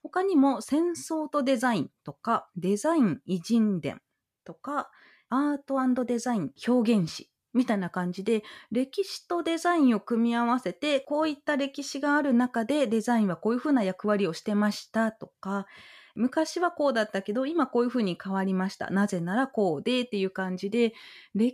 にも戦争とデザインとか、デザイン偉人伝とか、アートデザイン表現史みたいな感じで、歴史とデザインを組み合わせて、こういった歴史がある中でデザインはこういうふうな役割をしてましたとか、昔はこうだったけど、今こういうふうに変わりました。なぜならこうでっていう感じで、歴